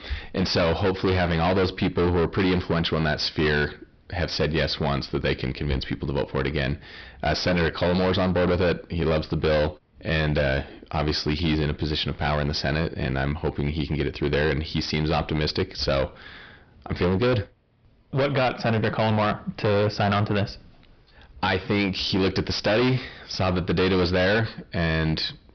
And so hopefully having all those people who are pretty influential in that sphere have said yes once that they can convince people to vote for it again. Uh, Senator is on board with it. he loves the bill and uh, obviously he's in a position of power in the Senate and I'm hoping he can get it through there and he seems optimistic. so I'm feeling good. What got Senator Collinmore to sign on to this? I think he looked at the study, saw that the data was there, and